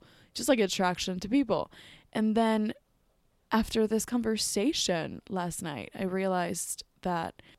just like attraction to people. And then after this conversation last night, I realized that